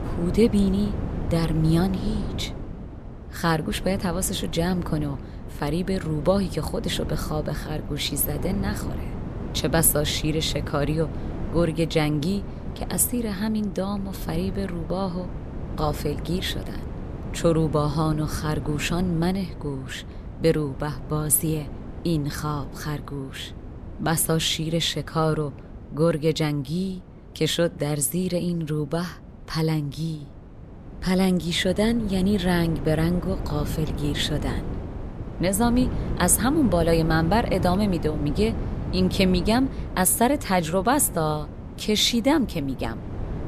پوده بینی در میان هیچ؟ خرگوش باید حواسش رو جمع کنه و فریب روباهی که خودش به خواب خرگوشی زده نخوره. چه بسا شیر شکاری و گرگ جنگی که اسیر همین دام و فریب روباه و قافل گیر شدن. چو روباهان و خرگوشان منه گوش به روبه بازی این خواب خرگوش. بسا شیر شکار و گرگ جنگی که شد در زیر این روبه پلنگی. پلنگی شدن یعنی رنگ به رنگ و قافل گیر شدن. نظامی از همون بالای منبر ادامه میده و میگه این که میگم از سر تجربه است آه. کشیدم که میگم.